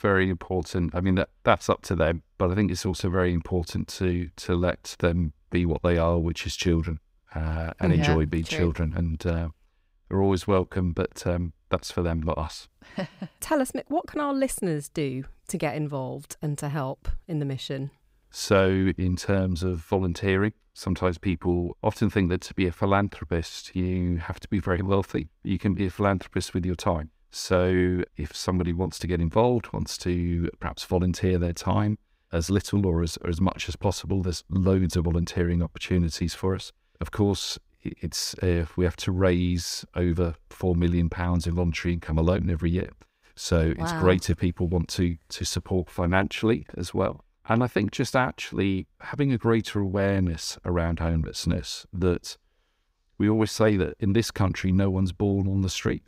important. I mean, that that's up to them, but I think it's also very important to to let them be what they are, which is children, uh, and yeah, enjoy being true. children. And uh, they're always welcome. But um, that's for them, not us. Tell us, Mick, what can our listeners do to get involved and to help in the mission? So, in terms of volunteering, sometimes people often think that to be a philanthropist, you have to be very wealthy. You can be a philanthropist with your time. So, if somebody wants to get involved, wants to perhaps volunteer their time as little or as, or as much as possible, there's loads of volunteering opportunities for us. Of course, it's uh, if we have to raise over four million pounds in voluntary income alone every year. So it's wow. great if people want to to support financially as well. And I think just actually having a greater awareness around homelessness that. We always say that in this country, no one's born on the